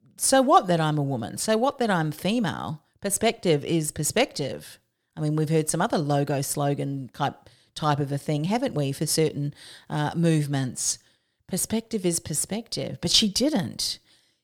"So what? That I'm a woman. So what? That I'm female." Perspective is perspective. I mean, we've heard some other logo slogan type type of a thing, haven't we? For certain uh, movements, perspective is perspective. But she didn't.